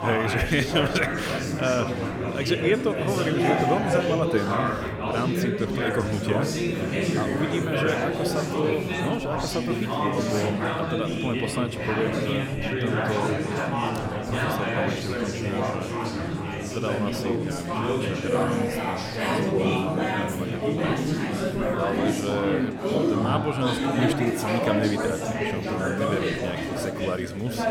Hej, že, takže uh, to, hovorím, že je to veľmi zaujímavá téma v rámci tohto ekohnutia a uvidíme, že ako sa to, no, že ako sa to chytí, lebo a teda úplne posledné, čo poviem, že, že tento, profesor tam ešte ukončuje, že teda on asi, neviem, že čo je teraz mainstream a minimálne u na katedre, ale že, že, ten náboženský inštinkt sa nikam nevytratil, že on teda neverí v nejaký sekularizmus.